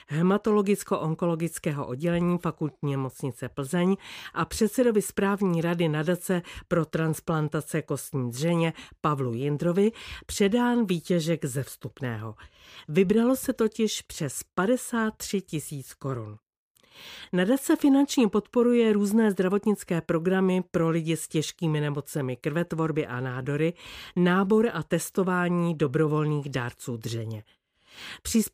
hematologicko-onkologického oddělení fakultní nemocnice Plzeň a předsedovi správní rady nadace pro transplantace kostní dřeně Pavlu Jindrovi předán výtěžek ze vstupného. Vybralo se totiž přes 53 tisíc korun. Nadace finančně podporuje různé zdravotnické programy pro lidi s těžkými nemocemi krvetvorby a nádory, nábor a testování dobrovolných dárců dřeně.